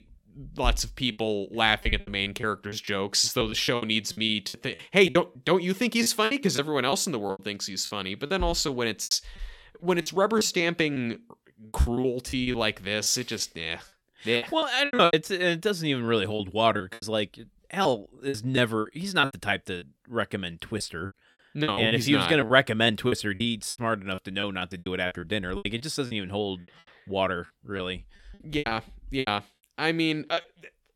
lots of people laughing at the main character's jokes as though the show needs me to think. Hey, don't don't you think he's funny? Because everyone else in the world thinks he's funny. But then also when it's when it's rubber stamping cruelty like this, it just yeah. Eh. Well, I don't know. It's it doesn't even really hold water because like Al is never he's not the type to recommend Twister. No, and he's if he not. was going to recommend Twister, he'd smart enough to know not to do it after dinner. Like it just doesn't even hold water really. Yeah, yeah. I mean,